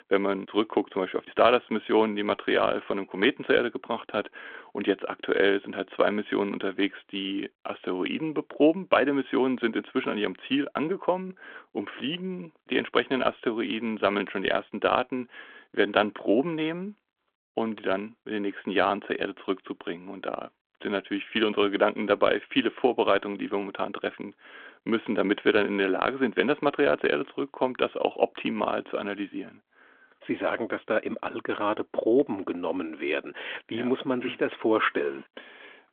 wenn man zurückguckt, zum Beispiel auf die Stardust-Mission, die Material von einem Kometen zur Erde gebracht hat. Und jetzt aktuell sind halt zwei Missionen unterwegs, die Asteroiden beproben. Beide Missionen sind inzwischen an ihrem Ziel angekommen. Umfliegen, die entsprechenden Asteroiden, sammeln schon die ersten Daten, werden dann Proben nehmen und um die dann in den nächsten Jahren zur Erde zurückzubringen. Und da sind natürlich viele unsere Gedanken dabei, viele Vorbereitungen, die wir momentan treffen müssen, damit wir dann in der Lage sind, wenn das Material zur Erde zurückkommt, das auch optimal zu analysieren. Sie sagen, dass da im All gerade Proben genommen werden. Wie ja. muss man sich das vorstellen?